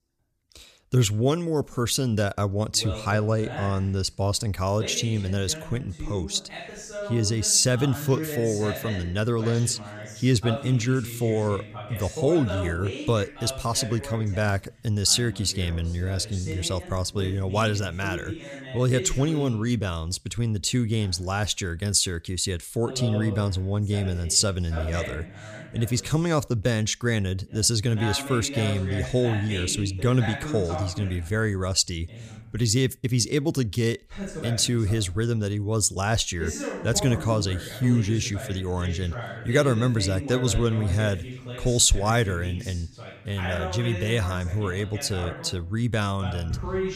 There's one more person that I want to highlight on this Boston College team and that is Quinton Post. He is a seven foot forward from the Netherlands. He has been injured for the whole year, but is possibly coming back in this Syracuse game. And you're asking yourself, possibly, you know, why does that matter? Well, he had 21 rebounds between the two games last year against Syracuse. He had 14 rebounds in one game and then seven in the other. And if he's coming off the bench, granted, this is going to be his first game the whole year. So he's going to be cold, he's going to be very rusty. But if he's able to get into his rhythm that he was last year, that's going to cause a huge issue for the orange, and you got to remember, Zach. That was when we had Cole Swider and and, and uh, Jimmy Beheim who were able to to rebound and